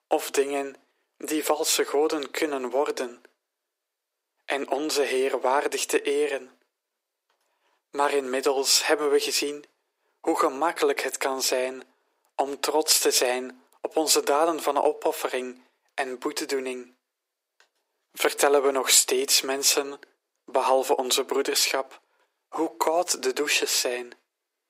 of dingen die valse goden kunnen worden, en onze Heer waardig te eren? Maar inmiddels hebben we gezien hoe gemakkelijk het kan zijn om trots te zijn op onze daden van opoffering en boetedoening. Vertellen we nog steeds mensen, behalve onze broederschap, hoe koud de douches zijn?